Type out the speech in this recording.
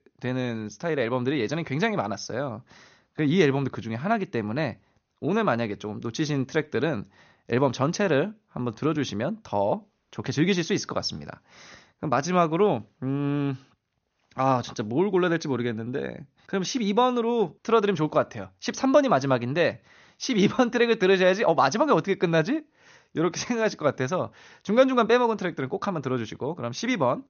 되는 스타일의 앨범들이 예전에 굉장히 많았어요. 이 앨범도 그 중에 하나이기 때문에 오늘 만약에 조금 놓치신 트랙들은 앨범 전체를 한번 들어주시면 더 좋게 즐기실 수 있을 것 같습니다. 그럼 마지막으로 음아 진짜 뭘 골라야 될지 모르겠는데 그럼 12번으로 틀어드리면 좋을 것 같아요. 13번이 마지막인데 12번 트랙을 들어줘야지 어 마지막에 어떻게 끝나지? 이렇게 생각하실 것 같아서 중간 중간 빼먹은 트랙들은 꼭 한번 들어주시고 그럼 12번